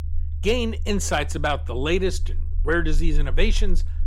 Gain insights about the latest in rare disease innovations,